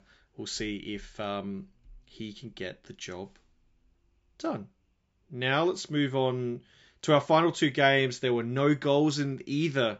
we'll see if um, he can get the job done. Now let's move on. To our final two games, there were no goals in either